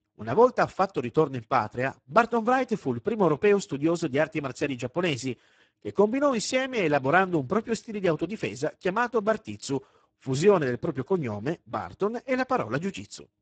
Una volta fatto ritorno in patria, Barton Wright fu il primo europeo studioso di arti marziali giapponesi, che combinò insieme elaborando un proprio stile di autodifesa chiamato Bartitsu, fusione del proprio cognome, Barton, e la parola Jiu-Jitsu.